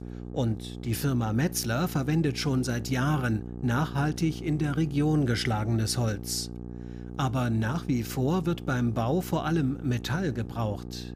und die Firma Metzler verwendet schon seit Jahren nachhaltig in der Region geschlagenes Holz. Aber nach wie vor wird beim Bau vor allem Metall gebraucht,